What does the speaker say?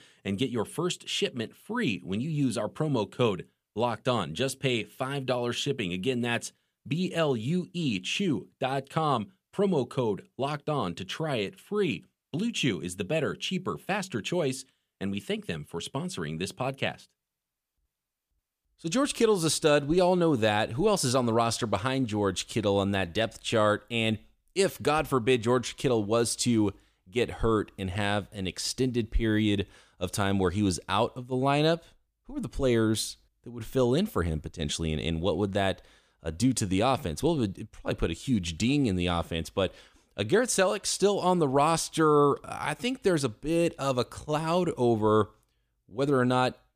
and get your first shipment free when you use our promo code locked on. just pay $5 shipping. again, that's b-l-u-e-chew.com. Promo code locked on to try it free. Blue Chew is the better, cheaper, faster choice, and we thank them for sponsoring this podcast. So George Kittle's a stud. We all know that. Who else is on the roster behind George Kittle on that depth chart? And if God forbid George Kittle was to get hurt and have an extended period of time where he was out of the lineup, who are the players that would fill in for him potentially and, and what would that? Uh, due to the offense, well, it would probably put a huge ding in the offense. But uh, Garrett Selick still on the roster. I think there's a bit of a cloud over whether or not